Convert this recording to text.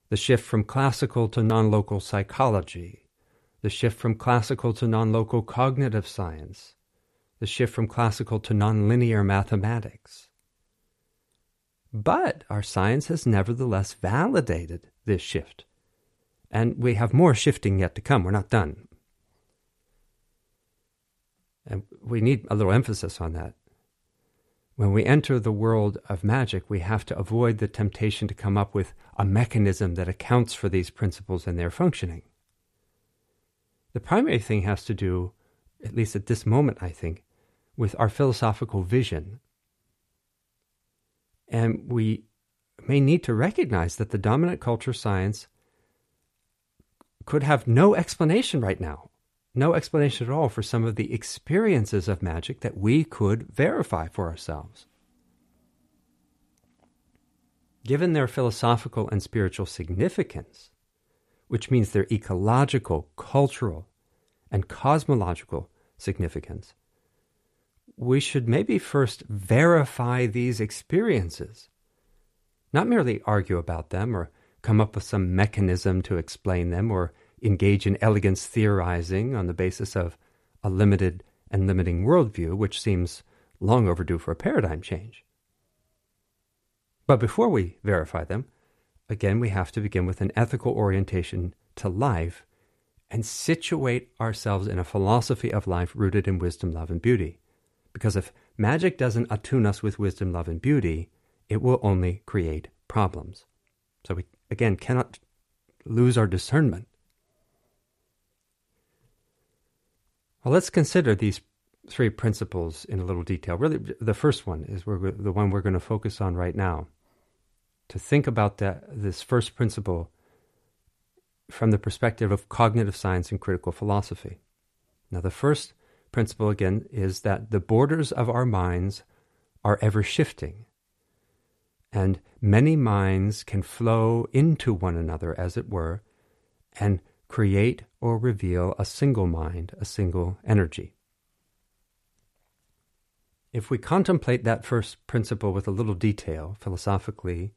the shift from classical to non-local psychology, the shift from classical to non-local cognitive science, the shift from classical to non-linear mathematics. But our science has nevertheless validated this shift. And we have more shifting yet to come. We're not done. And we need a little emphasis on that. When we enter the world of magic, we have to avoid the temptation to come up with a mechanism that accounts for these principles and their functioning. The primary thing has to do, at least at this moment, I think, with our philosophical vision and we may need to recognize that the dominant culture science could have no explanation right now no explanation at all for some of the experiences of magic that we could verify for ourselves given their philosophical and spiritual significance which means their ecological cultural and cosmological significance we should maybe first verify these experiences, not merely argue about them or come up with some mechanism to explain them or engage in elegance theorizing on the basis of a limited and limiting worldview, which seems long overdue for a paradigm change. But before we verify them, again, we have to begin with an ethical orientation to life and situate ourselves in a philosophy of life rooted in wisdom, love, and beauty. Because if magic doesn't attune us with wisdom, love, and beauty, it will only create problems. So we again, cannot lose our discernment. Well let's consider these three principles in a little detail. Really the first one is the one we're going to focus on right now to think about that this first principle from the perspective of cognitive science and critical philosophy. Now the first, Principle again is that the borders of our minds are ever shifting, and many minds can flow into one another, as it were, and create or reveal a single mind, a single energy. If we contemplate that first principle with a little detail philosophically,